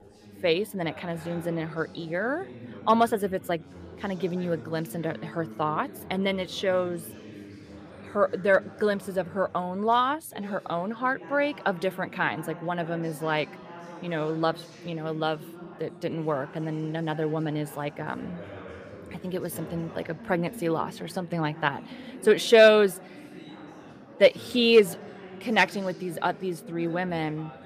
face. And then it kind of zooms in in her ear. Almost as if it's, like, kind of giving you a glimpse into her thoughts. And then it shows... Her, there, glimpses of her own loss and her own heartbreak of different kinds. Like one of them is like, you know, love, you know, a love that didn't work, and then another woman is like, um I think it was something like a pregnancy loss or something like that. So it shows that he is connecting with these uh, these three women